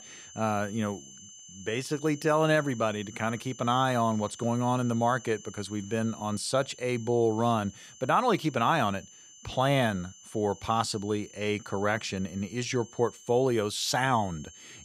Uh, you know, basically telling everybody to kind of keep an eye on what's going on in the market because we've been on such a bull run. But not only keep an eye on it. Plan for possibly a correction and is your portfolio sound?